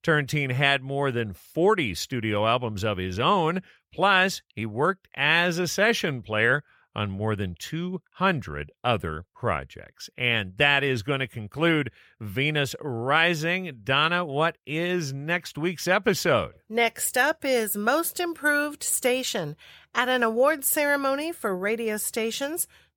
Tarantino had more than 40 studio albums of his own, plus he worked as a session player on more than two hundred other projects and that is going to conclude venus rising donna what is next week's episode. next up is most improved station at an award ceremony for radio stations